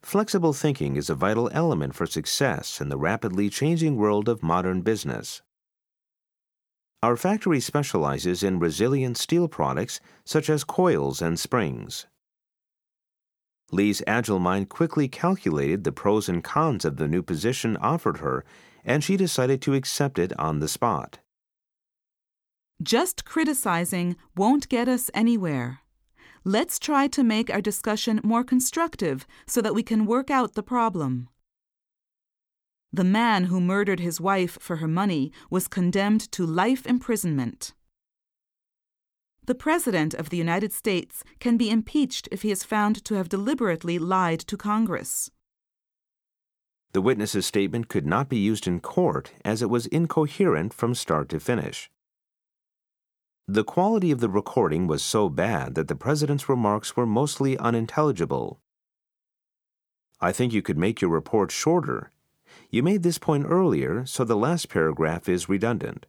Flexible thinking is a vital element for success in the rapidly changing world of modern business. Our factory specializes in resilient steel products such as coils and springs. Lee's agile mind quickly calculated the pros and cons of the new position offered her, and she decided to accept it on the spot. Just criticizing won't get us anywhere. Let's try to make our discussion more constructive so that we can work out the problem. The man who murdered his wife for her money was condemned to life imprisonment. The President of the United States can be impeached if he is found to have deliberately lied to Congress. The witness's statement could not be used in court as it was incoherent from start to finish. The quality of the recording was so bad that the president's remarks were mostly unintelligible. I think you could make your report shorter. You made this point earlier, so the last paragraph is redundant.